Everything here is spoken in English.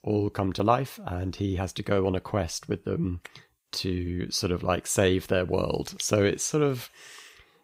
all come to life and he has to go on a quest with them to sort of like save their world so it's sort of